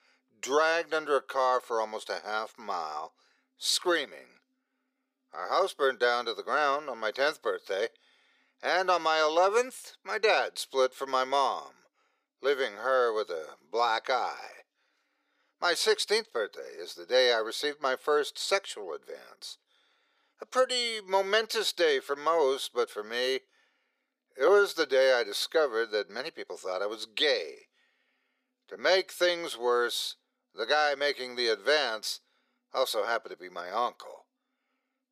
dragged under a car for almost a half mile, screaming. Our house burned down to the ground on my tenth birthday. And on my 11th, my dad split from my mom, leaving her with a black eye. My 16th birthday is the day I received my first sexual advance. A pretty momentous day for most, but for me, it was the day I discovered that many people thought I was gay. To make things worse, the guy making the advance also happened to be my uncle.